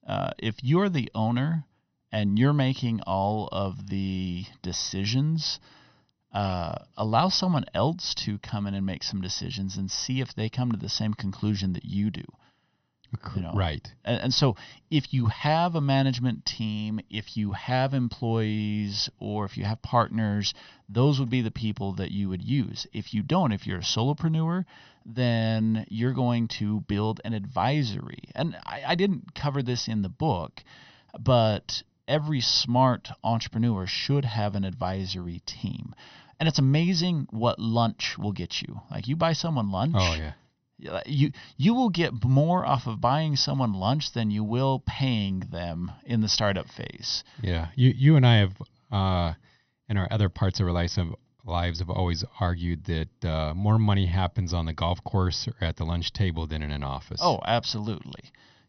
uh, if you're the owner and you're making all of the decisions uh, allow someone else to come in and make some decisions and see if they come to the same conclusion that you do you know, right. And so, if you have a management team, if you have employees, or if you have partners, those would be the people that you would use. If you don't, if you're a solopreneur, then you're going to build an advisory. And I, I didn't cover this in the book, but every smart entrepreneur should have an advisory team. And it's amazing what lunch will get you. Like, you buy someone lunch. Oh, yeah you you will get more off of buying someone lunch than you will paying them in the startup phase. yeah, you you and i have, uh, in our other parts of our lives, have always argued that uh, more money happens on the golf course or at the lunch table than in an office. oh, absolutely.